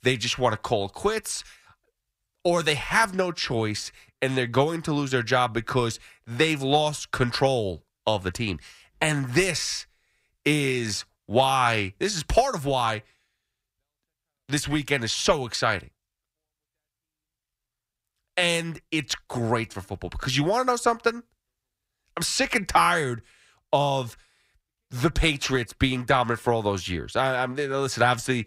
they just want to call quits, or they have no choice and they're going to lose their job because they've lost control of the team. And this is why, this is part of why this weekend is so exciting. And it's great for football because you want to know something. I'm sick and tired of the Patriots being dominant for all those years. I'm I, listen. Obviously,